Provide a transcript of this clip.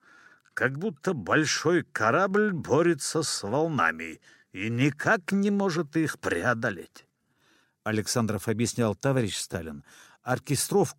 «Как будто большой корабль борется с волнами и никак не может их преодолеть». Александров объяснял товарищ Сталин.